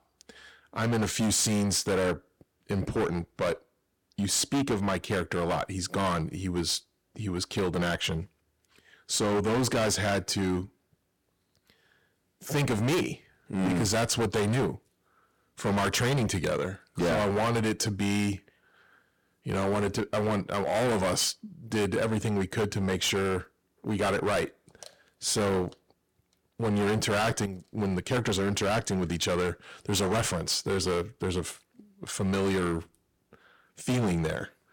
I'm in a few scenes that are important, but you speak of my character a lot. He's gone. He was, he was killed in action. So those guys had to think of me mm. because that's what they knew from our training together yeah. so i wanted it to be you know i wanted to i want all of us did everything we could to make sure we got it right so when you're interacting when the characters are interacting with each other there's a reference there's a there's a f- familiar feeling there